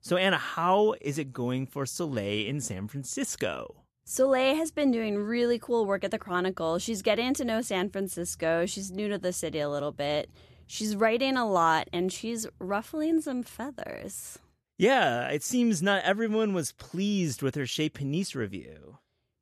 So, Anna, how is it going for Soleil in San Francisco? Soleil has been doing really cool work at the Chronicle. She's getting to know San Francisco. She's new to the city a little bit. She's writing a lot and she's ruffling some feathers. Yeah, it seems not everyone was pleased with her Chez Panisse review.